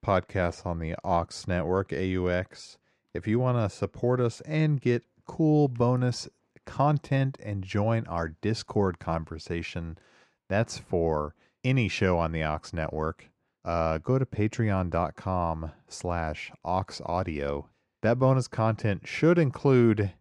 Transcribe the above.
podcasts on the aux network aux if you want to support us and get cool bonus content and join our discord conversation that's for any show on the Ox network uh, go to patreon.com slash aux audio that bonus content should include